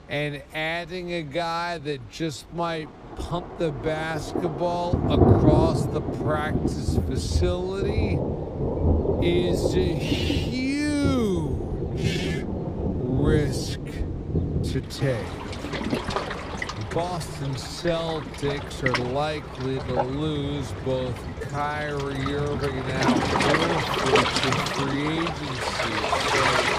and adding a guy that just might pump the basketball across the practice facility is a huge risk to take. The Boston Celtics are likely to lose both Kyrie Irving and Al Horford to free agency. So,